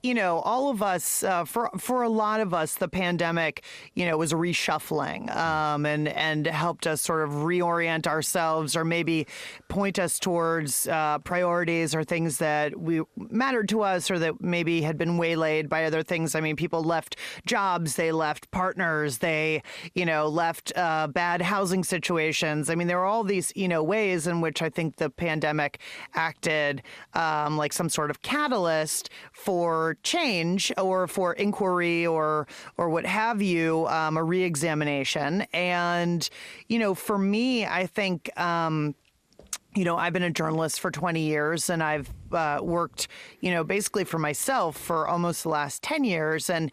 you know, all of us. Uh, for for a lot of us, the pandemic, you know, was reshuffling um, and and helped us sort of reorient ourselves, or maybe point us towards uh, priorities or things that we mattered to us, or that maybe had been waylaid by other things. I mean, people left jobs, they left partners, they you know left uh, bad housing situations. I mean, there were all these you know ways in which I think the pandemic acted um, like some sort of catalyst for change or for inquiry or or what have you um, a re-examination and you know for me i think um, you know i've been a journalist for 20 years and i've uh, worked you know basically for myself for almost the last 10 years and